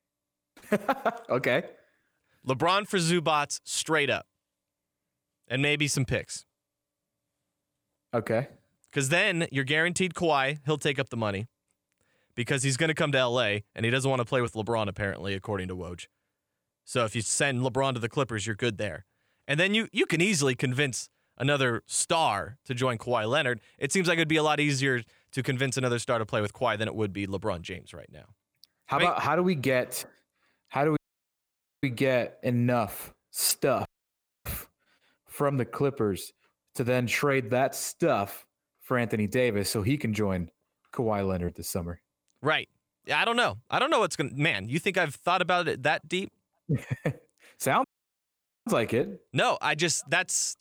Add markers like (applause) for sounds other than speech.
(laughs) okay. LeBron for Zubots straight up, and maybe some picks. Okay, because then you're guaranteed Kawhi. He'll take up the money because he's going to come to L.A. and he doesn't want to play with LeBron apparently, according to Woj. So if you send LeBron to the Clippers, you're good there. And then you, you can easily convince another star to join Kawhi Leonard. It seems like it'd be a lot easier to convince another star to play with Kawhi than it would be LeBron James right now. How, Wait, about, how do we get? How do we get enough? stuff from the Clippers to then trade that stuff for Anthony Davis so he can join Kawhi Leonard this summer. Right. I don't know. I don't know what's gonna man, you think I've thought about it that deep? (laughs) Sounds like it. No, I just that's